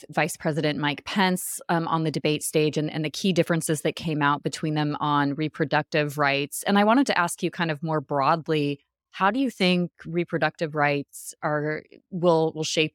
vice president mike pence um, on the debate stage and, and the key differences that came out between them on reproductive rights and i wanted to ask you kind of more broadly how do you think reproductive rights are will will